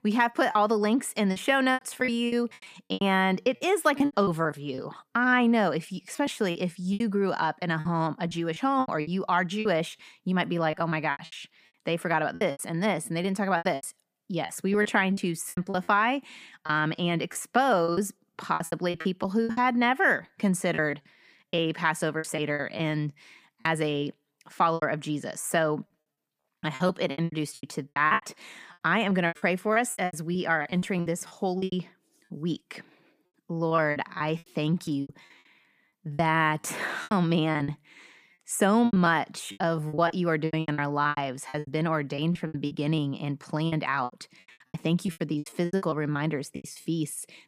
we have put all the links in the show notes for you and it is like an overview i know if you, especially if you grew up in a home a jewish home or you are jewish you might be like oh my gosh they forgot about this and this and they didn't talk about this Yes, we were trying to simplify um, and expose possibly people who had never considered a Passover Seder and as a follower of Jesus. So I hope it introduced you to that. I am going to pray for us as we are entering this holy week. Lord, I thank you that, oh man. So much of what you are doing in our lives has been ordained from the beginning and planned out. I thank you for these physical reminders, these feasts,